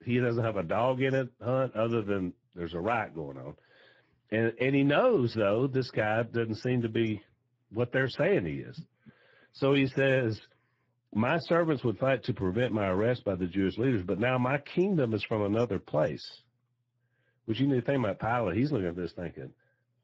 he doesn't have a dog in it, hunt, other than there's a riot going on. And and he knows, though, this guy doesn't seem to be what they're saying he is. So he says, my servants would fight to prevent my arrest by the Jewish leaders, but now my kingdom is from another place. Which you need know, to think about Pilate. He's looking at this thinking,